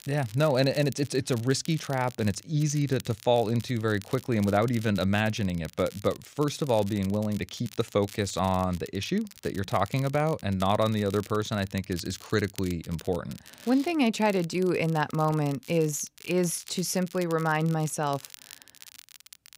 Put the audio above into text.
Yeah, no, and and it's it's, it's a risky trap and it's easy to, to fall into very quickly and without even imagining it, but but first of all being willing to keep the focus on the issue that you're talking about and not on the other person I think is is critically important. One thing I try to do in that moment is is to simply remind myself